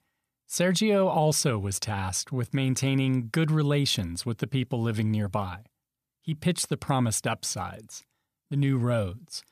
sergio also was tasked with maintaining good relations with the people living nearby he pitched the promised upsides the new roads